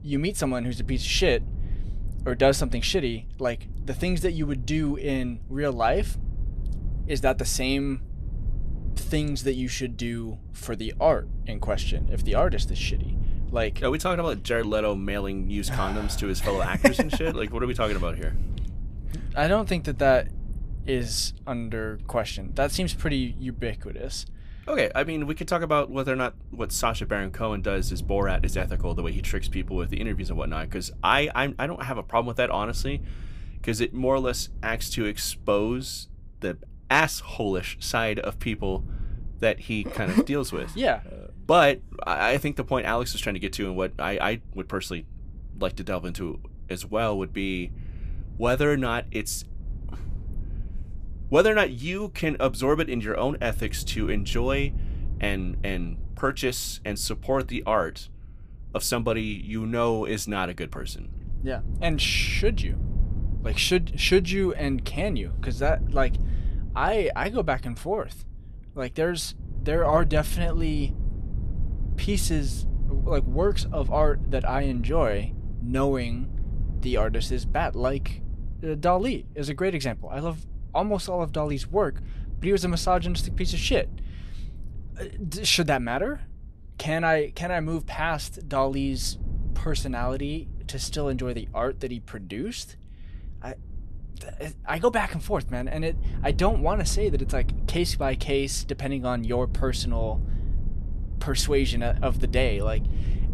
you meet someone who's a piece of shit or does something shitty, like the things that you would do in real life, is that the same Things that you should do for the art in question, if the artist is shitty, like are we talking about Jared Leto mailing used condoms to his fellow actors and shit? Like, what are we talking about here? I don't think that that is under question. That seems pretty ubiquitous. Okay, I mean, we could talk about whether or not what Sasha Baron Cohen does is Borat is ethical. The way he tricks people with the interviews and whatnot. Because I, I, I don't have a problem with that honestly. Because it more or less acts to expose the assholish side of people that he kind of deals with yeah uh, but i think the point alex was trying to get to and what I, I would personally like to delve into as well would be whether or not it's whether or not you can absorb it in your own ethics to enjoy and, and purchase and support the art of somebody you know is not a good person yeah and should you like should should you and can you because that like I, I go back and forth like there's there are definitely pieces like works of art that i enjoy knowing the artist is bat like uh, dali is a great example i love almost all of dali's work but he was a misogynistic piece of shit D- should that matter can i can i move past dali's personality to still enjoy the art that he produced I go back and forth, man, and it I don't want to say that it's like case by case depending on your personal persuasion of the day, like